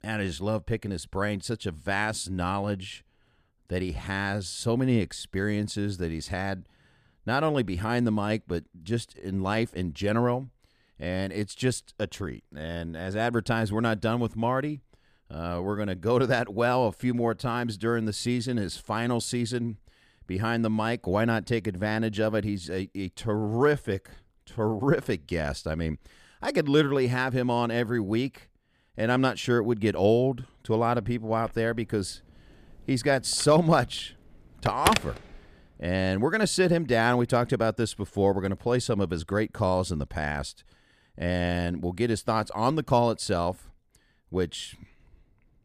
and i just love picking his brain such a vast knowledge that he has so many experiences that he's had not only behind the mic but just in life in general and it's just a treat and as advertised we're not done with marty uh, we're going to go to that well a few more times during the season, his final season behind the mic. Why not take advantage of it? He's a, a terrific, terrific guest. I mean, I could literally have him on every week, and I'm not sure it would get old to a lot of people out there because he's got so much to offer. And we're going to sit him down. We talked about this before. We're going to play some of his great calls in the past, and we'll get his thoughts on the call itself, which.